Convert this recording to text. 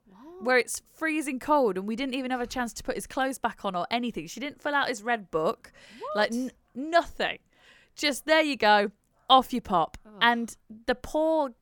what? where it's freezing cold, and we didn't even have a chance to put his clothes back on or anything. She didn't fill out his red book, what? like n- nothing, just there you go, off you pop. Oh. And the poor